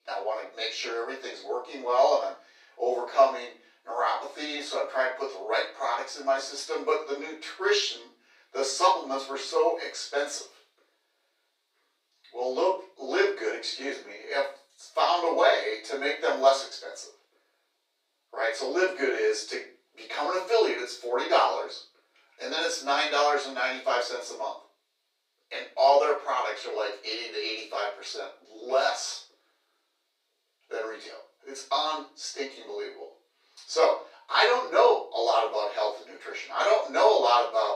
And I want to make sure everything's working well, and I'm overcoming neuropathy. So I'm trying to put the right products in my system. But the nutrition, the supplements were so expensive. Well, Live, Live Good, excuse me, have found a way to make them less expensive. Right. So Live Good is to become an affiliate. It's forty dollars, and then it's nine dollars and ninety-five cents a month. And all their products are like 80 to 85% less than retail. It's unstinking believable. So I don't know a lot about health and nutrition. I don't know a lot about